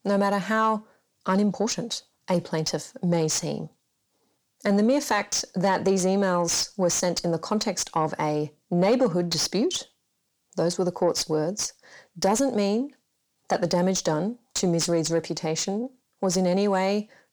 no matter how unimportant a plaintiff may seem. And the mere fact that these emails were sent in the context of a neighborhood dispute, those were the court's words, doesn't mean that the damage done to Ms Reed's reputation was in any way